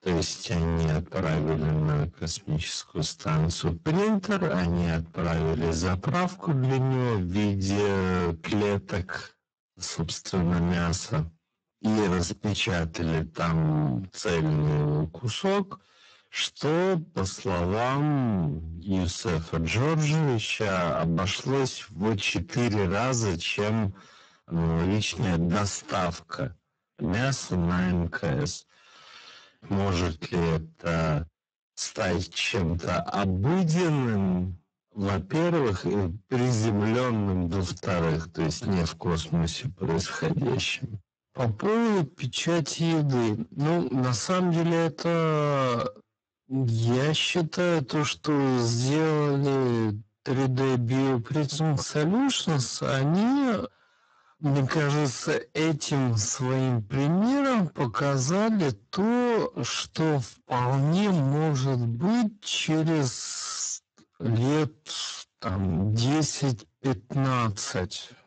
То есть они отправили на космическую станцию принтер, они отправили заправку для него в виде клеток, собственно, мяса, и распечатали там цельный его кусок, что, по словам Юсефа Джорджевича, обошлось в четыре раза, чем аналогичная доставка мяса на МКС. Может ли это стать чем-то обыденным, во-первых, и приземленным, во-вторых, то есть не в космосе происходящим. По поводу печати еды. Ну, на самом деле, это я считаю то, что сделали 3D Bioprinting Solutions, они, мне кажется, этим своим примером показали то, что вполне может быть через лет там,